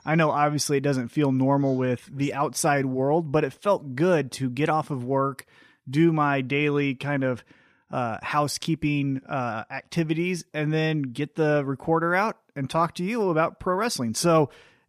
I know obviously it doesn't feel normal with the outside world, but it felt good to get off of work, do my daily kind of uh, housekeeping uh, activities, and then get the recorder out and talk to you about pro wrestling. So,